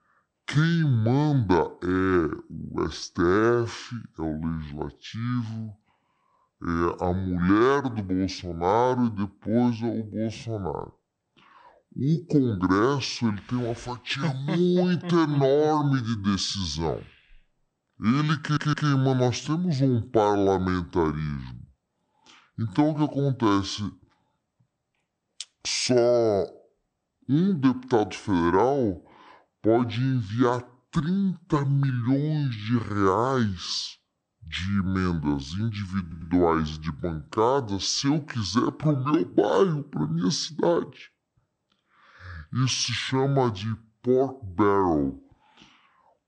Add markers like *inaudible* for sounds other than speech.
quem manda é o STF, é o Legislativo. É a mulher do Bolsonaro e depois é o Bolsonaro. O Congresso ele tem uma fatia muito *laughs* enorme de decisão. Ele queima, nós temos um parlamentarismo. Então o que acontece? Só um deputado federal pode enviar 30 milhões de reais de emendas individuais e de bancada, se eu quiser, para o meu bairro, para a minha cidade. Isso se chama de pork barrel.